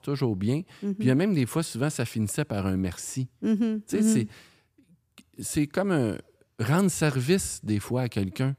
toujours bien. Mm-hmm. Puis même des fois, souvent, ça finissait par un merci. Mm-hmm. Tu sais, mm-hmm. c'est, c'est comme un rendre service des fois à quelqu'un,